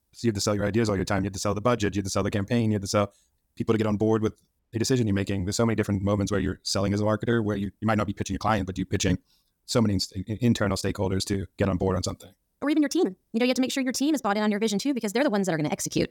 you have to sell your ideas all your time you have to sell the budget you have to sell the campaign you have to sell people to get on board with a decision you're making. There's so many different moments where you're selling as a marketer, where you you might not be pitching a client, but you're pitching so many in, in, internal stakeholders to get on board on something, or even your team. You know, you have to make sure your team is bought in on your vision too, because they're the ones that are going to execute.